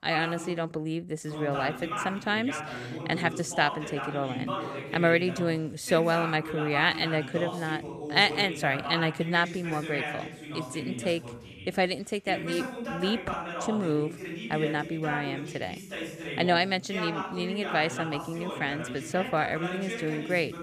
I honestly don't believe this is real life at sometimes, and have to stop and take it all in. I'm already doing so well in my career, and I could have not and, and sorry, and I could not be more grateful it didn't take if I didn't take that le- leap to move, I would not be where I am today. I know I mentioned needing advice on making new friends, but so far everything is doing great.